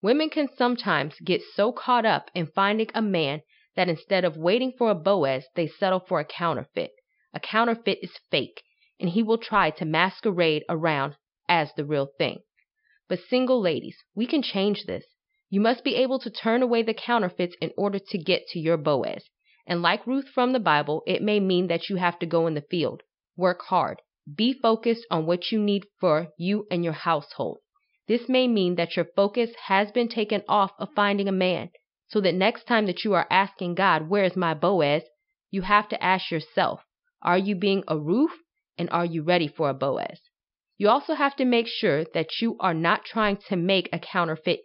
Women can sometimes get so caught up in finding a man. That instead of waiting for a Boaz, they settle for a counterfeit. A counterfeit is fake, and he will try to masquerade around as the real thing. But, single ladies, we can change this. You must be able to turn away the counterfeits in order to get to your Boaz. And, like Ruth from the Bible, it may mean that you have to go in the field, work hard, be focused on what you need for you and your household. This may mean that your focus has been taken off of finding a man. So that next time that you are asking God, where is my Boaz? You have to ask yourself, are you being a roof and are you ready for a Boaz? You also have to make sure that you are not trying to make a counterfeit